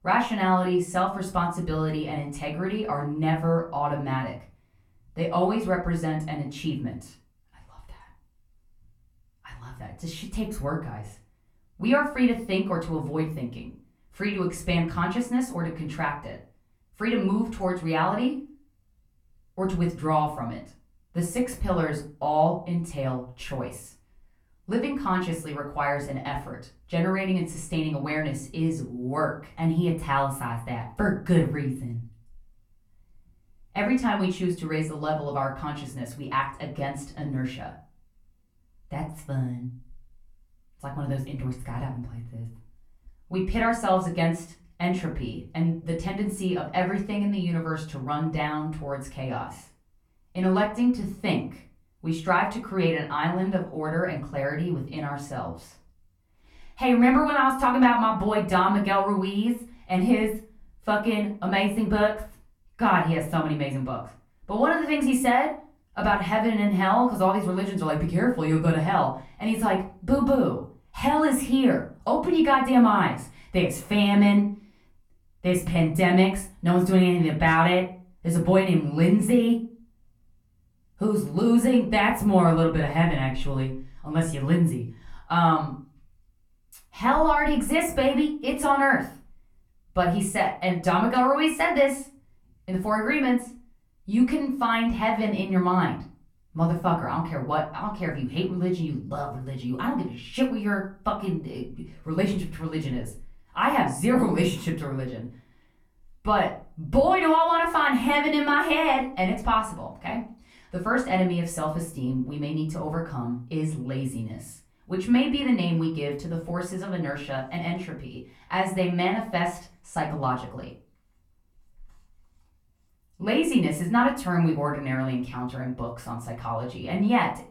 rationality, self responsibility, and integrity are never automatic. They always represent an achievement. I love that. I love that. This shit takes work, guys. We are free to think or to avoid thinking, free to expand consciousness or to contract it, free to move towards reality. Or to withdraw from it. The six pillars all entail choice. Living consciously requires an effort. Generating and sustaining awareness is work. And he italicized that for good reason. Every time we choose to raise the level of our consciousness, we act against inertia. That's fun. It's like one of those indoor skydiving places. We pit ourselves against. Entropy and the tendency of everything in the universe to run down towards chaos. In electing to think, we strive to create an island of order and clarity within ourselves. Hey, remember when I was talking about my boy Don Miguel Ruiz and his fucking amazing books? God, he has so many amazing books. But one of the things he said about heaven and hell, because all these religions are like, be careful, you'll go to hell. And he's like, boo boo, hell is here. Open your goddamn eyes. There's famine. There's pandemics, no one's doing anything about it. There's a boy named Lindsay who's losing. That's more a little bit of heaven actually, unless you're Lindsay. Um, hell already exists, baby, it's on earth. But he said, and Domico Ruiz said this in the four agreements, you can find heaven in your mind. Motherfucker, I don't care what, I don't care if you hate religion, you love religion, you, I don't give a shit what your fucking uh, relationship to religion is. I have zero relationship to religion, but boy, do I want to find heaven in my head. And it's possible, okay? The first enemy of self esteem we may need to overcome is laziness, which may be the name we give to the forces of inertia and entropy as they manifest psychologically. Laziness is not a term we ordinarily encounter in books on psychology. And yet,